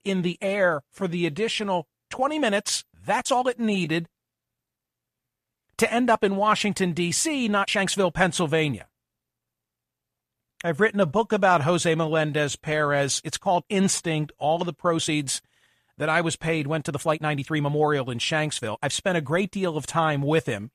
in the air for the additional 20 minutes that's all it needed to end up in Washington, D.C., not Shanksville, Pennsylvania. I've written a book about Jose Melendez Perez. It's called Instinct. All of the proceeds that I was paid went to the Flight 93 memorial in Shanksville. I've spent a great deal of time with him.